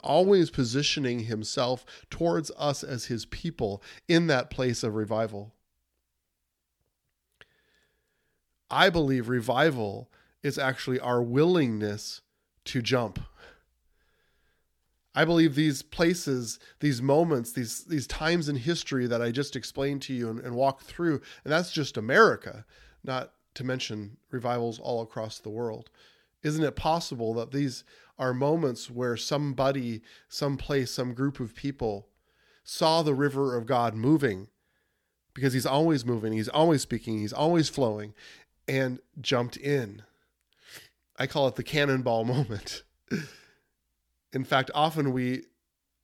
always positioning himself towards us as his people in that place of revival. I believe revival is actually our willingness to jump. I believe these places, these moments, these these times in history that I just explained to you and, and walked through, and that's just America, not to mention revivals all across the world. Isn't it possible that these are moments where somebody, some place, some group of people saw the river of God moving because he's always moving, he's always speaking, he's always flowing, and jumped in. I call it the cannonball moment. In fact, often we